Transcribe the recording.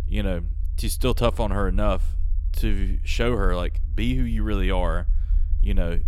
you know she's still tough on her enough to show her like be who you really are you know